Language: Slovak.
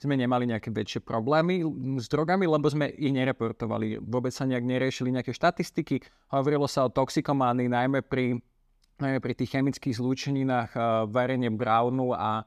sme nemali nejaké väčšie problémy s drogami, lebo sme ich nereportovali. Vôbec sa nejak nerešili nejaké štatistiky. Hovorilo sa o toxikomány, najmä pri pri tých chemických zlúčeninách, varenie brownu a,